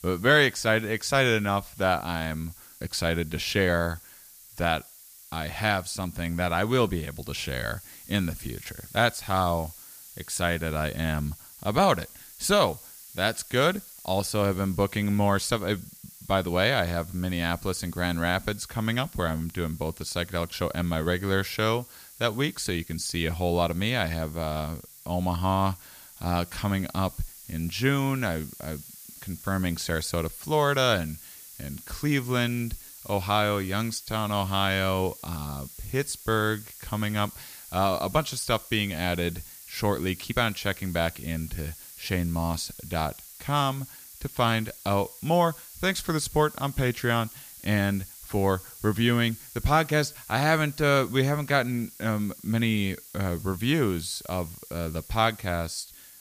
but very excited excited enough that I'm excited to share that I have something that I will be able to share in the future. That's how Excited I am about it. So that's good. Also, I've been booking more stuff. I, by the way, I have Minneapolis and Grand Rapids coming up where I'm doing both the psychedelic show and my regular show that week. So you can see a whole lot of me. I have uh, Omaha uh, coming up in June. I, I'm confirming Sarasota, Florida, and, and Cleveland. Ohio, Youngstown, Ohio, uh, Pittsburgh coming up. Uh, a bunch of stuff being added shortly. Keep on checking back into ShaneMoss to find out more. Thanks for the support on Patreon and for reviewing the podcast. I haven't uh, we haven't gotten um, many uh, reviews of uh, the podcast